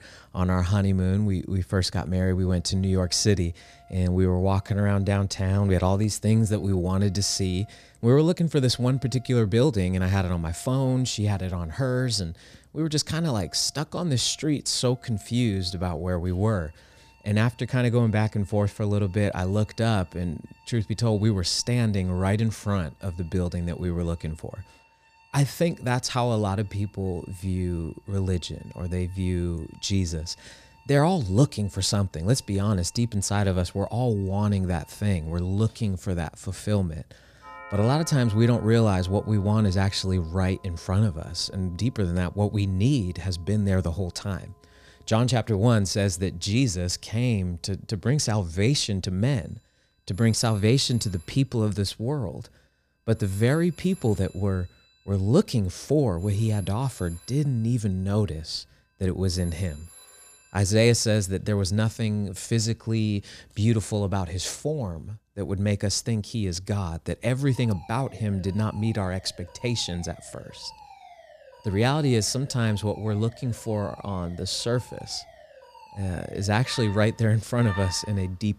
on our honeymoon, we, we first got married. We went to New York City and we were walking around downtown. We had all these things that we wanted to see. We were looking for this one particular building, and I had it on my phone. She had it on hers. And we were just kind of like stuck on the street, so confused about where we were. And after kind of going back and forth for a little bit, I looked up, and truth be told, we were standing right in front of the building that we were looking for. I think that's how a lot of people view religion or they view Jesus. They're all looking for something. Let's be honest, deep inside of us, we're all wanting that thing. We're looking for that fulfillment. But a lot of times we don't realize what we want is actually right in front of us. And deeper than that, what we need has been there the whole time. John chapter one says that Jesus came to, to bring salvation to men, to bring salvation to the people of this world. But the very people that were, were looking for what he had offered, didn't even notice that it was in him. Isaiah says that there was nothing physically beautiful about his form that would make us think he is God, that everything about him did not meet our expectations at first. The reality is, sometimes what we're looking for on the surface uh, is actually right there in front of us in a